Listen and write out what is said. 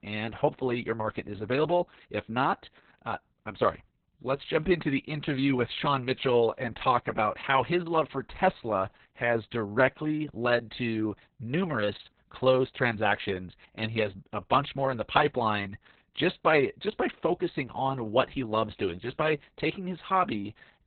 and hopefully your market is available. If not, uh, I'm sorry. Let's jump into the interview with Sean Mitchell and talk about how his love for Tesla has directly led to numerous closed transactions, and he has a bunch more in the pipeline just by just by focusing on what he loves doing, just by taking his hobby.